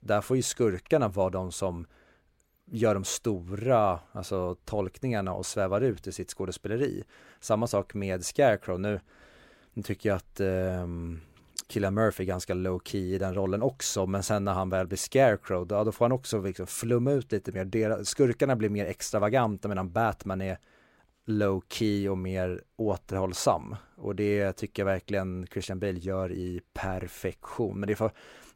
där får ju skurkarna vara de som gör de stora alltså, tolkningarna och svävar ut i sitt skådespeleri. Samma sak med Scarecrow. nu, nu tycker jag att um, killen Murphy är ganska low-key i den rollen också, men sen när han väl blir Scarecrow, då, då får han också liksom flumma ut lite mer, Deras, skurkarna blir mer extravaganta medan Batman är low key och mer återhållsam. Och det tycker jag verkligen Christian Bale gör i perfektion. Men det är för,